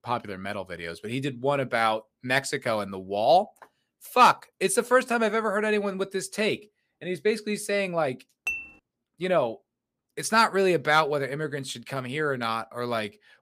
popular metal videos but he did one about mexico and the wall fuck it's the first time i've ever heard anyone with this take and he's basically saying like you know it's not really about whether immigrants should come here or not or like